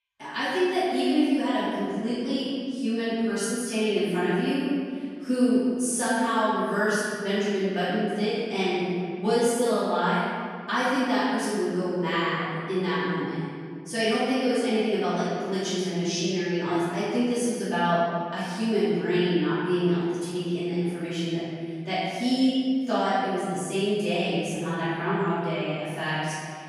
I think that even if you had a completely human person standing in front of you, who somehow reversed Benjamin buttons it and was still alive, I think that person would go mad in that moment. So I don't think it was anything about like glitches and machinery and all this. I think this was about a human brain not being able to take in the information that that he thought it was the same day, somehow that groundhog day effect,